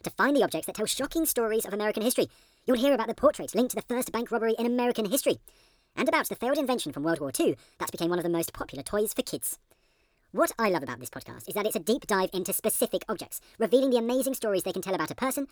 to find the objects that tell shocking stories of American history. You'll hear about the portrait linked to the first bank robbery in American history. And about the failed invention from World War II that became one of the most popular toys for kids. What I love about this podcast is that it's a deep dive into specific objects, revealing the amazing stories they can tell about a person,